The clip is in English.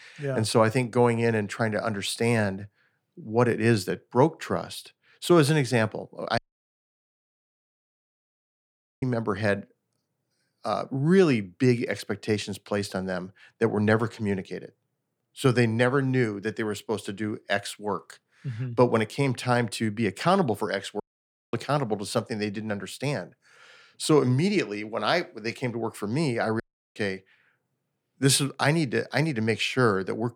And so I think going in and trying to understand what it is that broke trust. So, as an example, team member had uh, really big expectations placed on them that were never communicated. So they never knew that they were supposed to do X work. Mm-hmm. but when it came time to be accountable for x work accountable to something they didn't understand so immediately when i when they came to work for me i realized okay this is i need to i need to make sure that we're